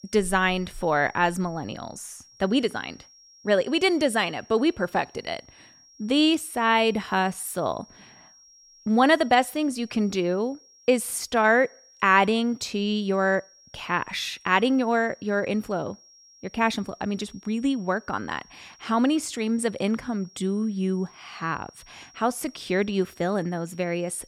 designed for as millennials that we designed really we didn't design it but we perfected it the side hustle one of the best things you can do is start adding to your cash adding your your inflow your cash inflow. I mean, just really work on that. How many streams of income do you have? How secure do you feel in those various